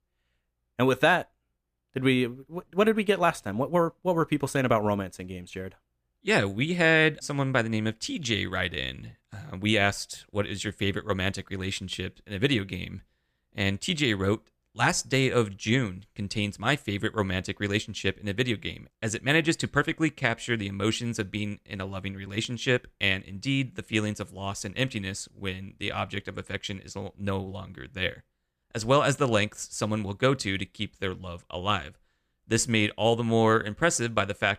and with that did we what did we get last time what were, what were people saying about romance in games jared yeah we had someone by the name of tj write in uh, we asked what is your favorite romantic relationship in a video game and tj wrote Last Day of June contains my favorite romantic relationship in a video game, as it manages to perfectly capture the emotions of being in a loving relationship, and indeed the feelings of loss and emptiness when the object of affection is no longer there, as well as the lengths someone will go to to keep their love alive. This made all the more impressive by the